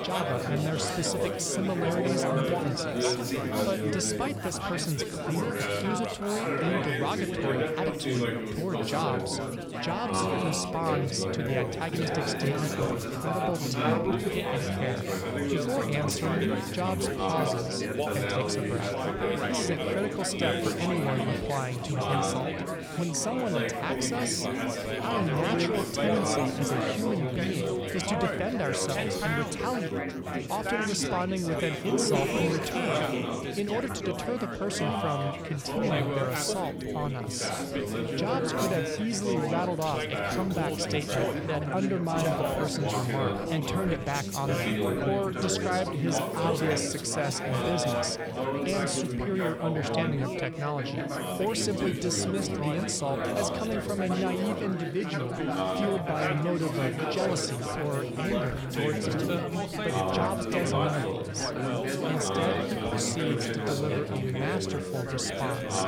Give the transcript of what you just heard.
Java and their specific similarities and differences. But despite this person's clear, accusatory, and derogatory attitude toward Jobs, Jobs responds to the antagonistic statement with incredible tact and care. Before answering, Jobs pauses and takes a breath. This is a critical step for anyone replying to an insult. When someone attacks us, our natural tendency as a human being is to defend ourselves and retaliate, often responding with an insult in return, in order to deter the person from continuing their assault on us. Jobs could have easily rattled off a comeback statement that undermined the person's remark and turned it back on them, or described his obvious success in business and superior understanding of technology. Or simply dismissed the insult as coming from a naive individual fueled by a motive of jealousy or anger towards him. But Jobs does none of these. Instead, he proceeds to deliver a masterful response